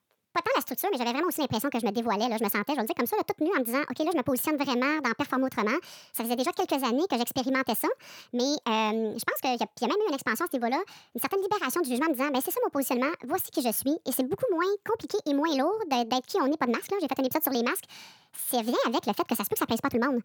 pas tant la structure, mais j'avais vraiment aussi l'impression que je me dévoilais. Là, je me sentais, je vais le dire comme ça, là, toute nue en me disant OK, là, je me positionne vraiment dans Performer autrement. Ça faisait déjà quelques années que j'expérimentais ça, mais euh, je pense qu'il y, y a même eu une expansion à ce niveau-là, une certaine libération du jugement en me disant ben c'est ça mon positionnement, voici qui je suis. Et c'est beaucoup moins compliqué et moins lourd d'être qui, on n'est pas de masque. Là. J'ai fait un épisode sur les masques c'est vient avec le fait que ça se peut que ça plaise pas tout le monde